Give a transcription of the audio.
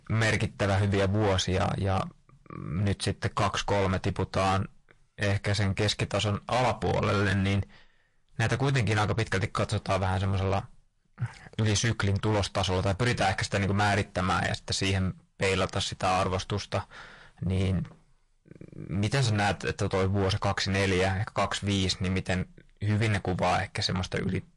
merkittävä hyviä vuosia ja nyt sitten 23 tiputaan ehkä sen keskitason alapuolelle, niin näitä kuitenkin aika pitkälti katsotaan vähän semmoisella Yli syklin tulostasolla tai pyritään ehkä sitä niin kuin määrittämään ja sitten siihen peilata sitä arvostusta, niin miten sä näet, että tuo vuosi 24 ehkä 25, niin miten hyvin ne kuvaa ehkä semmoista